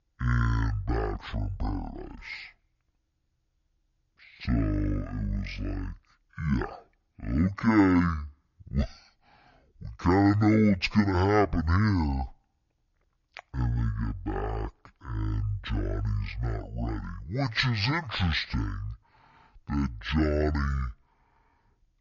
in Bachelor in Paradise. So it was like, yeah, okay, we kind of know what's going to happen here. And they get back, and Johnny's not ready, which is interesting that Johnny